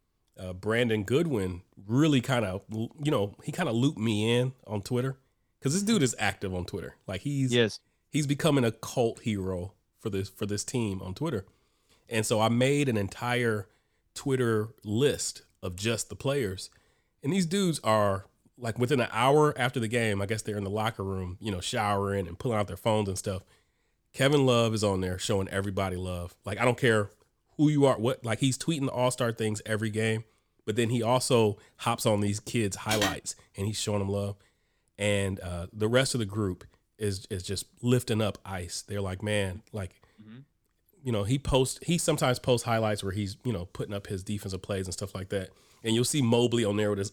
uh, brandon goodwin really kind of you know he kind of looped me in on twitter because this dude is active on twitter like he's yes he's becoming a cult hero for this for this team on twitter and so i made an entire twitter list of just the players and these dudes are like, within an hour after the game, I guess they're in the locker room, you know, showering and pulling out their phones and stuff. Kevin Love is on there showing everybody love. Like, I don't care who you are, what – like, he's tweeting the All-Star things every game, but then he also hops on these kids' highlights and he's showing them love. And uh, the rest of the group is, is just lifting up ice. They're like, man, like, mm-hmm. you know, he post he sometimes posts highlights where he's, you know, putting up his defensive plays and stuff like that. And you'll see Mobley on there with, his,